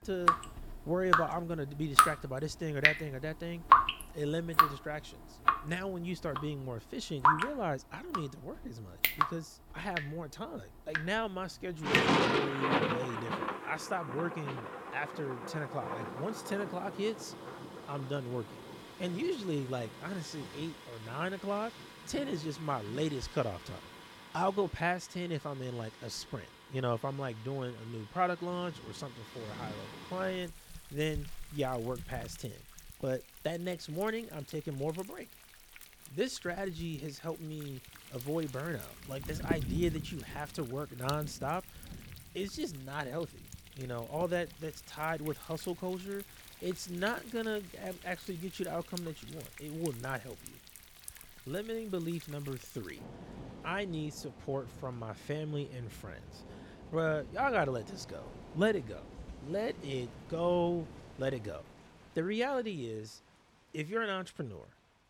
to worry about I'm gonna be distracted by this thing or that thing or that thing. Eliminate distractions. Now, when you start being more efficient, you realize I don't need to work as much because I have more time. Like now, my schedule is way, way different. I stop working after 10 o'clock. Like once 10 o'clock hits, I'm done working. And usually, like honestly, eight or nine o'clock, 10 is just my latest cutoff time. I'll go past 10 if I'm in like a sprint. You know, if I'm like doing a new product launch or something for a high level client, then yeah, I'll work past 10. But that next morning, I'm taking more of a break this strategy has helped me avoid burnout like this idea that you have to work non-stop it's just not healthy you know all that that's tied with hustle culture it's not gonna actually get you the outcome that you want it will not help you limiting belief number three i need support from my family and friends but y'all gotta let this go let it go let it go let it go the reality is if you're an entrepreneur